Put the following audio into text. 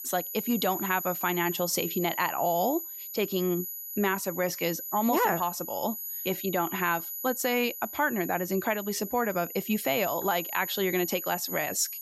it's like if you don't have a financial safety net at all, taking massive risk is almost yeah. impossible. If you don't have, let's say, a partner that is incredibly supportive of if you fail, like actually you're going to take less risk.